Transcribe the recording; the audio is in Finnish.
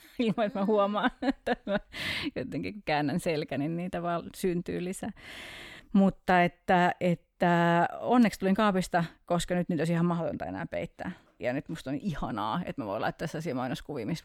ilman että mä huomaan, että mä jotenkin käännän selkäni. niin niitä vaan syntyy lisää. Mutta että, että onneksi tulin kaapista, koska nyt on nyt olisi ihan mahdotonta enää peittää. Ja nyt musta on niin ihanaa, että mä voin laittaa tässä mainoskuviin, missä